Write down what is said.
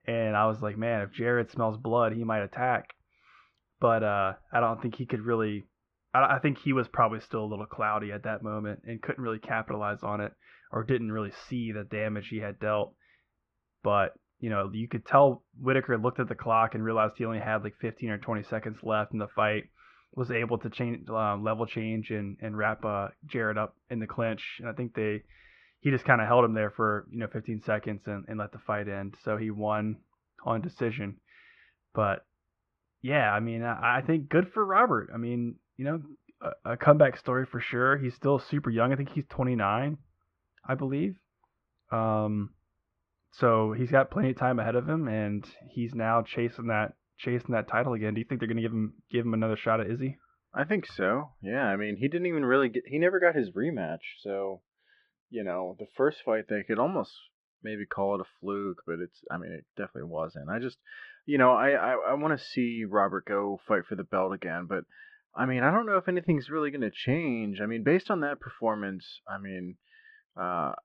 and i was like man if jared smells blood he might attack but uh i don't think he could really i, I think he was probably still a little cloudy at that moment and couldn't really capitalize on it or didn't really see the damage he had dealt but you know, you could tell Whitaker looked at the clock and realized he only had like fifteen or twenty seconds left in the fight. Was able to change um, level, change and and wrap uh, Jared up in the clinch. And I think they, he just kind of held him there for you know fifteen seconds and and let the fight end. So he won on decision. But yeah, I mean, I, I think good for Robert. I mean, you know, a, a comeback story for sure. He's still super young. I think he's twenty nine, I believe. Um. So he's got plenty of time ahead of him, and he's now chasing that chasing that title again. Do you think they're going to give him give him another shot at Izzy? I think so. Yeah, I mean, he didn't even really get. He never got his rematch. So, you know, the first fight they could almost maybe call it a fluke, but it's. I mean, it definitely wasn't. I just, you know, I I, I want to see Robert go fight for the belt again. But, I mean, I don't know if anything's really going to change. I mean, based on that performance, I mean